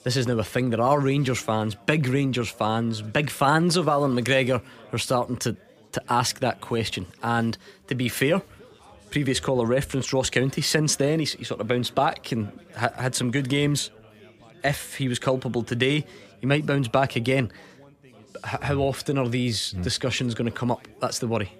This is now a thing. There are Rangers fans, big Rangers fans, big fans of Alan McGregor who are starting to to ask that question. And to be fair. Previous caller referenced Ross County since then. He, he sort of bounced back and ha- had some good games. If he was culpable today, he might bounce back again. But how often are these mm. discussions going to come up? That's the worry